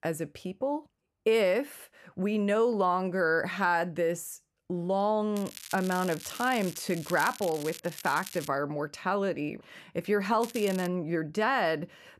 as a people if we no longer had this long amount of time to grapple with the fact of our mortality. If you're healthy and then you're dead,